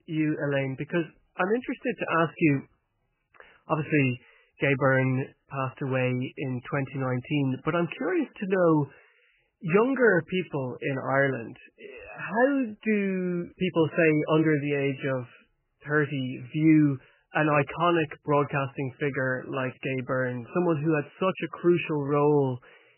you, Elaine, because I'm interested to ask you obviously, Gay Byrne passed away in 2019, but I'm curious to know younger people in Ireland how do people, say, under the age of 30 view an iconic broadcasting figure like Gay Byrne, someone who had such a crucial role?